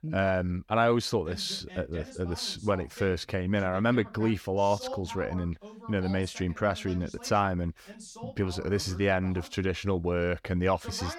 and I always thought this at the, at this when it first came in. I remember gleeful articles written in you know the mainstream press reading at the time, and people said this is the end of traditional work and the office is